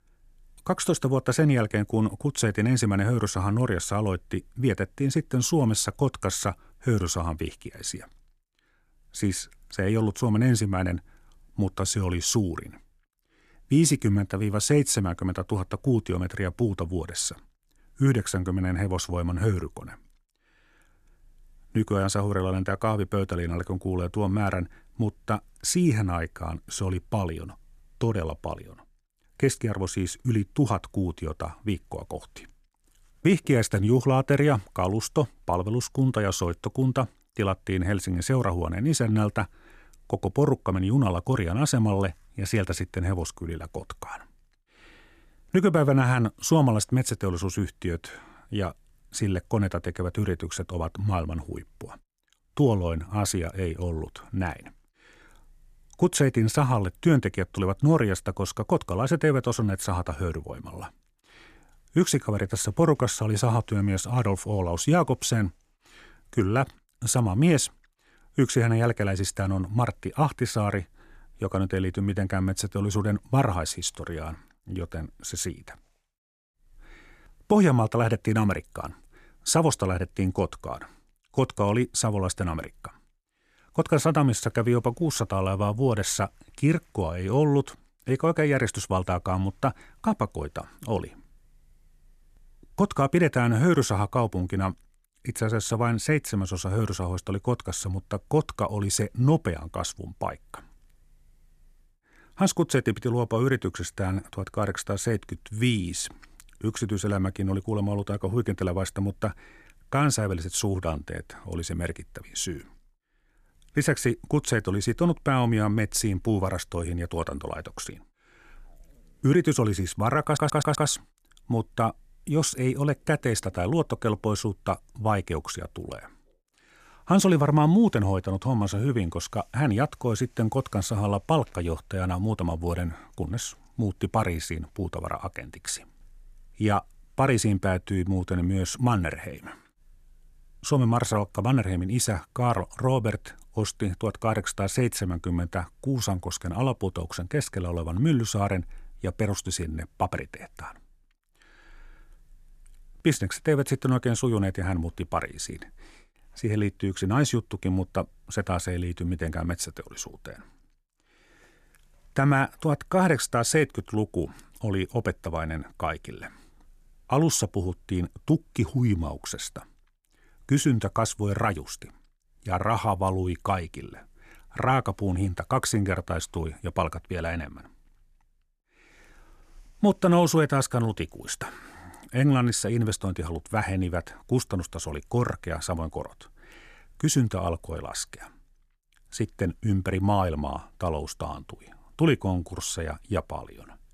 12 vuotta sen jälkeen, kun Kutseitin ensimmäinen höyrysahan Norjassa aloitti, vietettiin sitten Suomessa Kotkassa höyrysahan vihkiäisiä. Siis se ei ollut Suomen ensimmäinen, mutta se oli suurin. 50-70 000 kuutiometriä puuta vuodessa. 90 hevosvoiman höyrykone. Nykyajan sahurilainen tämä kahvipöytäliinalle, kun kuulee tuon määrän, mutta siihen aikaan se oli paljon, todella paljon. Keskiarvo siis yli tuhat kuutiota viikkoa kohti. Vihkiäisten juhlaateria, kalusto, palveluskunta ja soittokunta tilattiin Helsingin seurahuoneen isännältä. Koko porukka meni junalla korjan asemalle ja sieltä sitten hevoskylillä kotkaan. Nykypäivänähän suomalaiset metsäteollisuusyhtiöt ja sille koneita tekevät yritykset ovat maailman huippua. Tuolloin asia ei ollut näin. Kutseitin sahalle työntekijät tulivat Norjasta, koska kotkalaiset eivät osanneet sahata höyryvoimalla. Yksi kaveri tässä porukassa oli sahatyömies Adolf Olaus Jakobsen. Kyllä, sama mies. Yksi hänen jälkeläisistään on Martti Ahtisaari, joka nyt ei liity mitenkään metsäteollisuuden varhaishistoriaan, joten se siitä. Pohjanmaalta lähdettiin Amerikkaan. Savosta lähdettiin Kotkaan. Kotka oli savolaisten Amerikka. Kotkan satamissa kävi jopa 600 laivaa vuodessa. Kirkkoa ei ollut, eikä oikein järjestysvaltaakaan, mutta kapakoita oli. Kotkaa pidetään höyrysahakaupunkina. Itse asiassa vain seitsemäsosa höyrysahoista oli Kotkassa, mutta Kotka oli se nopean kasvun paikka. Hans Kutsetti piti luopua yrityksestään 1875 yksityiselämäkin oli kuulemma ollut aika huikentelevaista, mutta kansainväliset suhdanteet oli se merkittävin syy. Lisäksi kutseet oli sitonut pääomia metsiin, puuvarastoihin ja tuotantolaitoksiin. Yritys oli siis varakas, mutta jos ei ole käteistä tai luottokelpoisuutta, vaikeuksia tulee. Hans oli varmaan muuten hoitanut hommansa hyvin, koska hän jatkoi sitten Kotkan palkkajohtajana muutaman vuoden, kunnes muutti Pariisiin puutavaraagentiksi. Ja Pariisiin päätyi muuten myös Mannerheim. Suomen Marsalaokka Mannerheimin isä Karl Robert osti 1870 Kuusan kosken alaputouksen keskellä olevan myllysaaren ja perusti sinne paperitehtaan. Bisnekset eivät sitten oikein sujuneet ja hän muutti Pariisiin. Siihen liittyy yksi naisjuttukin, mutta se taas ei liity mitenkään metsäteollisuuteen. Tämä 1870-luku oli opettavainen kaikille. Alussa puhuttiin tukkihuimauksesta. Kysyntä kasvoi rajusti ja raha valui kaikille. Raakapuun hinta kaksinkertaistui ja palkat vielä enemmän. Mutta nousu ei taaskaan ollut Englannissa investointihalut vähenivät, kustannustaso oli korkea, samoin korot. Kysyntä alkoi laskea. Sitten ympäri maailmaa talous taantui. Tuli konkursseja ja paljon